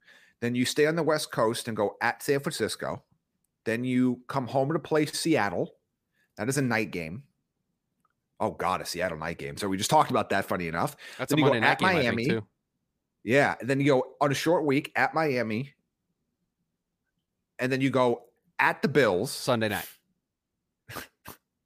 Then you stay on the West Coast and go at San Francisco. Then you come home to play Seattle. That is a night game. Oh God, a Seattle night game. So we just talked about that funny enough. That's then a you go at game Miami. Yeah, and then you go on a short week at Miami. And then you go at the Bills Sunday night.